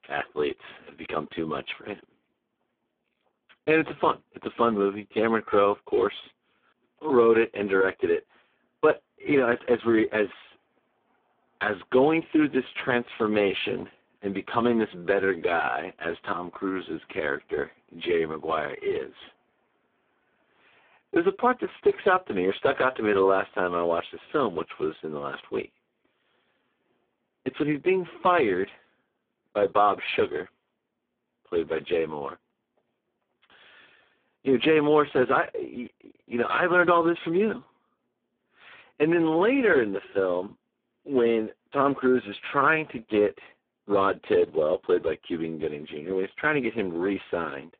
athletes, have become too much for him. And it's a fun, it's a fun movie. Cameron Crowe, of course, wrote it and directed it. But you know, as as, we, as as going through this transformation and becoming this better guy, as Tom Cruise's character Jerry Maguire is, there's a part that sticks out to me, or stuck out to me, the last time I watched this film, which was in the last week. It's when he's being fired by Bob Sugar, played by Jay Moore. You know, Jay Moore says, "I, you know, I learned all this from you." And then later in the film, when Tom Cruise is trying to get Rod Tedwell, played by Cuban Gunning Jr., when he's trying to get him re signed,